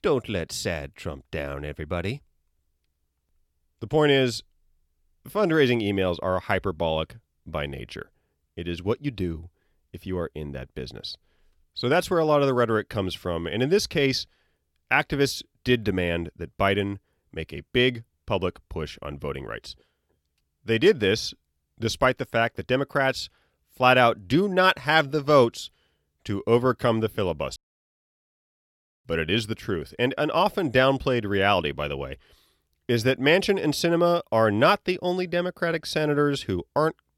don't let sad Trump down, everybody. The point is, fundraising emails are hyperbolic by nature. It is what you do if you are in that business. So that's where a lot of the rhetoric comes from. And in this case, activists did demand that Biden make a big public push on voting rights. They did this despite the fact that Democrats flat out do not have the votes to overcome the filibuster. but it is the truth. And an often downplayed reality, by the way is that Mansion and Cinema are not the only Democratic senators who aren't